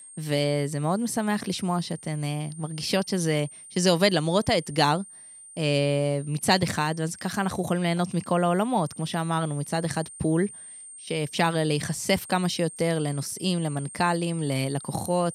וזה מאוד משמח לשמוע שאתן uh, מרגישות שזה, שזה עובד, למרות האתגר, uh, מצד אחד, ואז ככה אנחנו יכולים ליהנות מכל העולמות, כמו שאמרנו, מצד אחד פול, שאפשר uh, להיחשף כמה שיותר לנושאים, למנכ"לים,